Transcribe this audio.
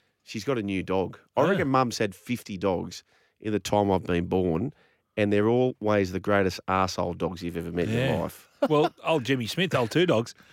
she's got a new dog. I yeah. reckon mum's had 50 dogs. In the time I've been born, and they're always the greatest asshole dogs you've ever met yeah. in life. Well, old Jimmy Smith, old two dogs.